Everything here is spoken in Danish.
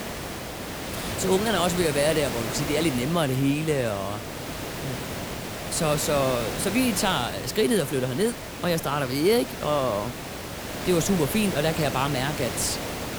Så ungerne er også ved at være der, hvor du kan sige, det er lidt nemmere det hele, og, øhm, så, så, så vi tager skridtet og flytter ned, og jeg starter ved Erik, og det var super fint, og der kan jeg bare mærke, at